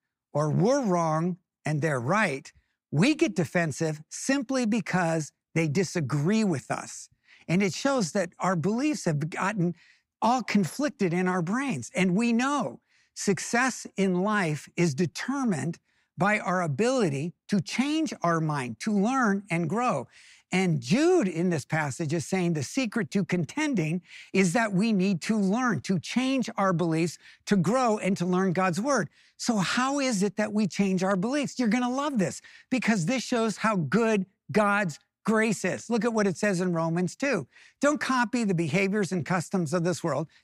or we're wrong and they're right. We get defensive simply because they disagree with us. And it shows that our beliefs have gotten all conflicted in our brains. And we know success in life is determined by our ability to change our mind, to learn and grow. And Jude in this passage is saying the secret to contending is that we need to learn to change our beliefs, to grow and to learn God's word. So how is it that we change our beliefs? You're going to love this because this shows how good God's grace is. Look at what it says in Romans 2. Don't copy the behaviors and customs of this world.